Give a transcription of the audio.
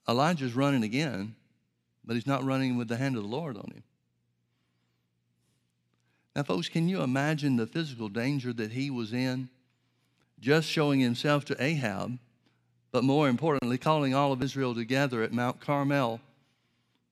Elijah's running again, but he's not running with the hand of the Lord on him. Now, folks, can you imagine the physical danger that he was in just showing himself to Ahab, but more importantly, calling all of Israel together at Mount Carmel